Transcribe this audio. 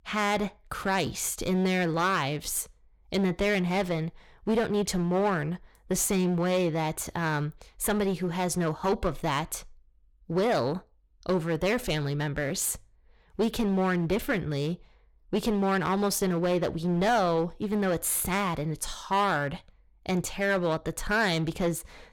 had Christ in their lives. And that they're in heaven, we don't need to mourn the same way that um, somebody who has no hope of that will over their family members. We can mourn differently. We can mourn almost in a way that we know, even though it's sad and it's hard and terrible at the time because